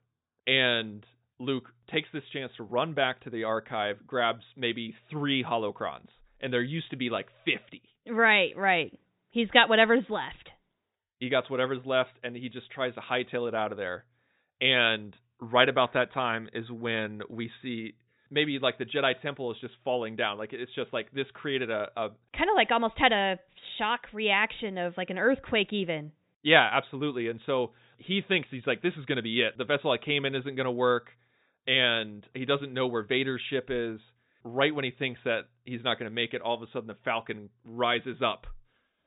and Luke takes this chance to run back to the archive, grabs maybe three holocrons, and there used to be like 50. Right, right. He's got whatever's left. He got whatever's left, and he just tries to hightail it out of there. And right about that time is when we see maybe like the jedi temple is just falling down like it's just like this created a. a... kind of like almost had a shock reaction of like an earthquake even yeah absolutely and so he thinks he's like this is gonna be it the vessel i came in isn't gonna work and he doesn't know where vader's ship is right when he thinks that he's not gonna make it all of a sudden the falcon rises up.